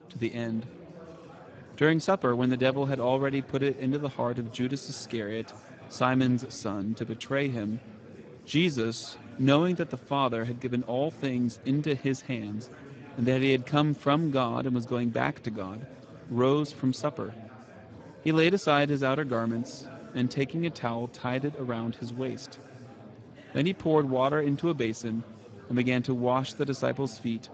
to the end. During supper, when the devil had already put it into the heart of Judas Iscariot, Simon's son, to betray him, Jesus, knowing that the Father had given all things into his hands, and that he had come from God and was going back to God, rose from supper. He laid aside his outer garments and taking a towel tied it around his waist then he poured water into a basin and began to wash the disciples' feet